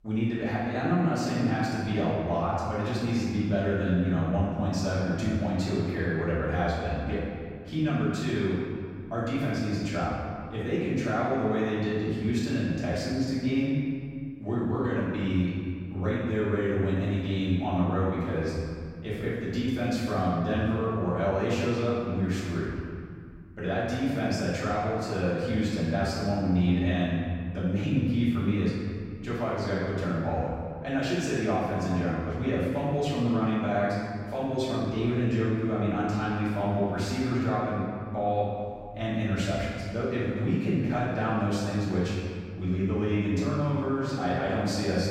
We need to ha- and I'm not mm-hmm. saying it has to be a lot, but it just needs to be better than you know 1.7 or 2 point2 a carry, whatever it has been. Yeah. Key number two, our defense needs to travel. If they can travel the way they did to Houston in the Texans to game, we're, we're going to be right there, ready to win any game on the road. Because if if the defense from Denver or LA shows up, we're screwed. But that yeah. defense that traveled to Houston—that's the one we need. And the main key for me is Joe Flacco's got to quit turning the ball over. And I should say the offense in general, because we have fumbles from the running backs, fumbles from David and Joku. I mean, untimely fumble, receivers dropping ball. And interceptions. Though if we can cut down those things which we lead the league in turnovers, I, I don't see us